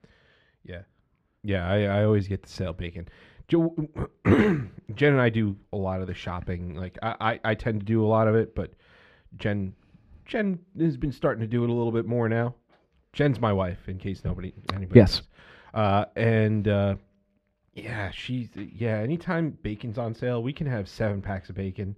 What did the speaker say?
Yeah, yeah. I I always get the sale bacon. Jen and I do a lot of the shopping. Like I, I, I tend to do a lot of it, but Jen, Jen has been starting to do it a little bit more now. Jen's my wife. In case nobody, anybody yes. Knows. Uh, and uh, yeah she's yeah anytime bacon's on sale we can have seven packs of bacon